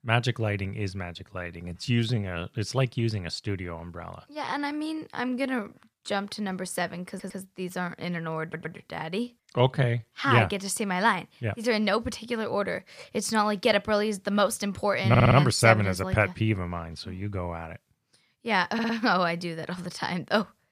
magic lighting is magic lighting it's using a it's like using a studio umbrella yeah and i mean i'm gonna jump to number seven because these aren't in an order daddy okay i yeah. get to see my line yeah. these are in no particular order it's not like get up early is the most important number seven, seven is a is like pet peeve of mine so you go at it yeah oh i do that all the time though